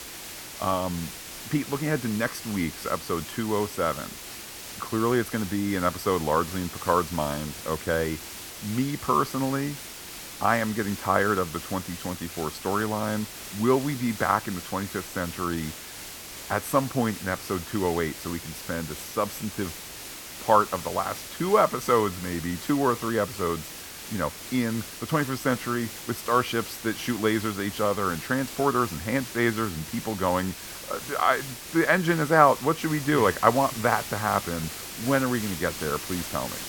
Um, Pete, looking ahead to next week's episode two hundred seven, clearly it's going to be an episode largely in Picard's mind. Okay, me personally, I am getting tired of the twenty twenty four storyline. Will we be back in the twenty fifth century? at some point in episode 208 so we can spend a substantive part of the last two episodes maybe two or three episodes you know in the 21st century with starships that shoot lasers at each other and transporters and hand phasers and people going uh, I, the engine is out what should we do yeah. like i want that to happen when are we going to get there please tell me